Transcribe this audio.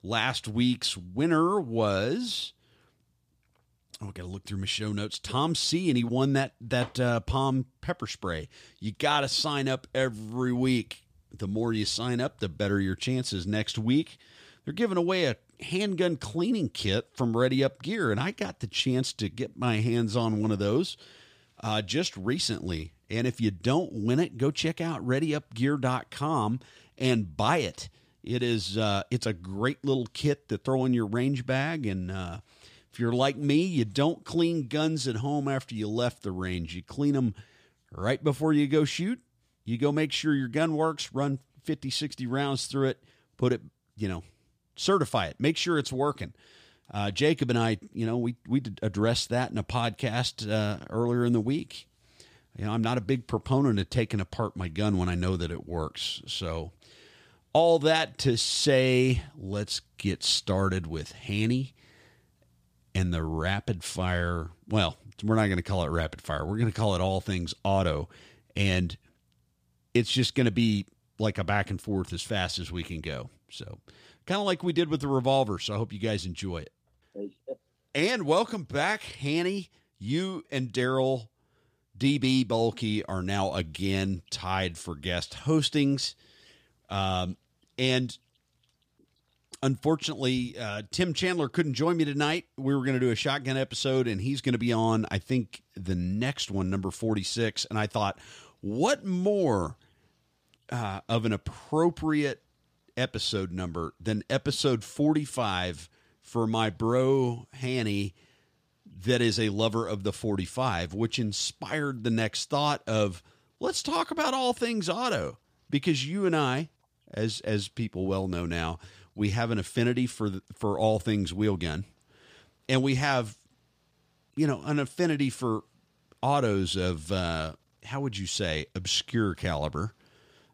last week's winner was Oh, i got to look through my show notes. Tom C., and he won that, that, uh, palm pepper spray. You got to sign up every week. The more you sign up, the better your chances. Next week, they're giving away a handgun cleaning kit from Ready Up Gear. And I got the chance to get my hands on one of those, uh, just recently. And if you don't win it, go check out ReadyUpGear.com and buy it. It is, uh, it's a great little kit to throw in your range bag and, uh, if you're like me, you don't clean guns at home after you left the range. You clean them right before you go shoot. You go make sure your gun works, run 50, 60 rounds through it, put it, you know, certify it, make sure it's working. Uh, Jacob and I, you know, we, we addressed that in a podcast uh, earlier in the week. You know, I'm not a big proponent of taking apart my gun when I know that it works. So all that to say, let's get started with Hanny. And the rapid fire, well, we're not going to call it rapid fire. We're going to call it all things auto. And it's just going to be like a back and forth as fast as we can go. So, kind of like we did with the revolver. So, I hope you guys enjoy it. And welcome back, Hanny. You and Daryl DB Bulky are now again tied for guest hostings. Um, and Unfortunately, uh, Tim Chandler couldn't join me tonight. We were going to do a shotgun episode, and he's going to be on. I think the next one, number forty-six. And I thought, what more uh, of an appropriate episode number than episode forty-five for my bro Hanny, that is a lover of the forty-five, which inspired the next thought of let's talk about all things auto because you and I as as people well know now we have an affinity for the, for all things wheel gun and we have you know an affinity for autos of uh, how would you say obscure caliber